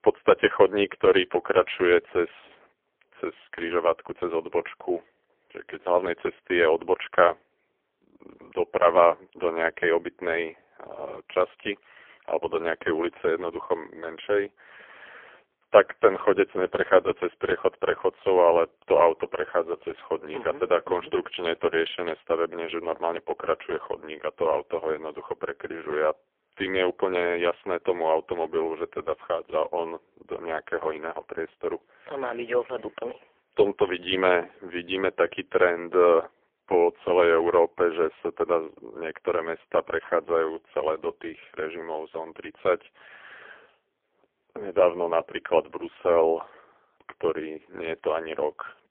podstate chodník, ktorý pokračuje cez, cez krížovatku cez odbočku. Čiže keď z hlavnej cesty je odbočka doprava do nejakej obytnej časti, alebo do nejakej ulice jednoducho menšej tak ten chodec neprechádza cez priechod prechodcov, ale to auto prechádza cez chodník. Uh-huh, a teda uh-huh. konštrukčne je to riešené stavebne, že normálne pokračuje chodník a to auto ho jednoducho prekryžuje. A tým je úplne jasné tomu automobilu, že teda vchádza on do nejakého iného priestoru. A má byť ohľad úplný. V tomto vidíme, vidíme taký trend po celej Európe, že sa so teda niektoré mesta prechádzajú celé do tých režimov zón 30 nedávno napríklad Brusel, ktorý nie je to ani rok,